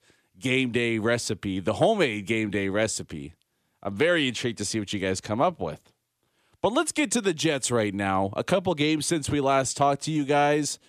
game day recipe the homemade game day recipe i'm very intrigued to see what you guys come up with but let's get to the Jets right now. A couple of games since we last talked to you guys.